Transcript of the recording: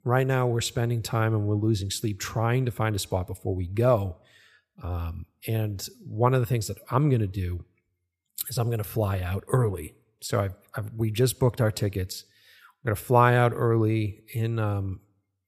right now we're spending time and we're losing sleep trying to find a spot before we go um, and one of the things that i'm going to do is i'm going to fly out early so i we just booked our tickets we're going to fly out early in um,